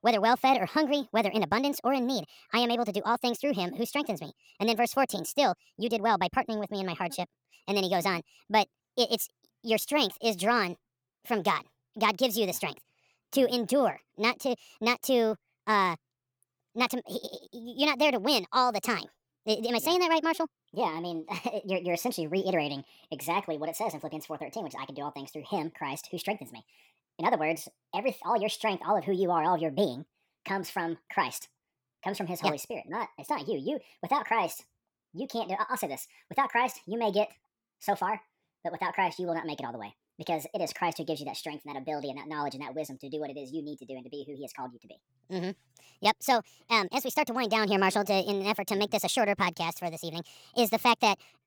Whether well fed or hungry, whether in abundance or in need, I am able to do all things through him who strengthens me. And then verse 14, still you did well by partnering with me in my hardship. And then he goes on, but it, it's your strength is drawn from God. God gives you the strength to endure not to not to uh not to he, he, you're not there to win all the time. Am I saying yeah. that right, Marshall? Yeah, I mean you're you're essentially reiterating exactly what it says in Philippians 4:13, which is I can do all things through him Christ who strengthens me. In other words, every all your strength, all of who you are, all of your being comes from Christ comes from his holy yeah. spirit not it's not you you without christ you can't do i'll say this without christ you may get so far but without christ you will not make it all the way because it is christ who gives you that strength and that ability and that knowledge and that wisdom to do what it is you need to do and to be who he has called you to be Mm-hmm. yep so um, as we start to wind down here marshall to, in an effort to make this a shorter podcast for this evening is the fact that